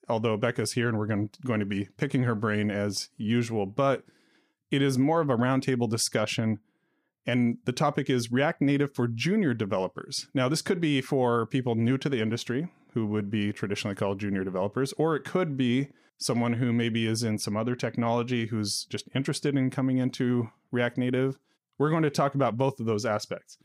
although Becca's here and we're going to be picking her brain as usual, but it is more of a roundtable discussion. And the topic is React Native for junior developers. Now, this could be for people new to the industry who would be traditionally called junior developers, or it could be someone who maybe is in some other technology who's just interested in coming into React Native. We're going to talk about both of those aspects.